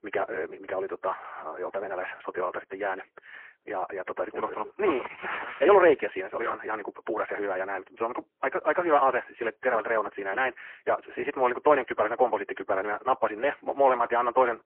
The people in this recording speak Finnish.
mikä, mikä oli tota, jolta venäläis sotilalta sitten jäänyt. Ja, ja tota, sitten, Unohtunut. Niin. Ulohtunut. Ei ollut reikiä siinä, se oli ja. ihan, ihan niin kuin puhdas ja hyvä ja näin. Mut se on kuin niinku aika, aika hyvä ase, sille terävät reunat siinä ja näin. Ja s- sitten mulla oli niin kuin toinen kypärä, siinä komposiittikypärä, niin mä nappasin ne mo- molemmat ja annan toisen